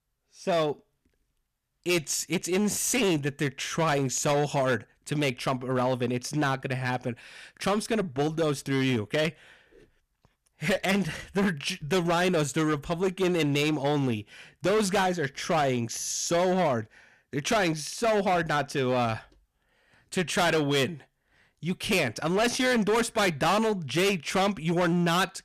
So it's it's insane that they're trying so hard to make Trump irrelevant. It's not gonna happen. Trump's gonna bulldoze through you, okay? And they're the rhinos, the Republican in name only. Those guys are trying so hard. They're trying so hard not to uh, to try to win. You can't unless you're endorsed by Donald J. Trump. You are not